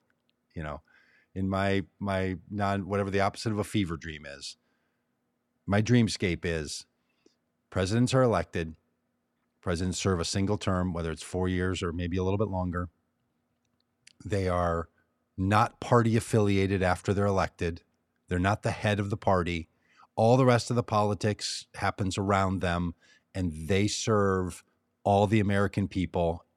you know, in my my non whatever the opposite of a fever dream is, my dreamscape is presidents are elected. Presidents serve a single term, whether it's four years or maybe a little bit longer. They are not party affiliated after they're elected. They're not the head of the party. All the rest of the politics happens around them, and they serve all the American people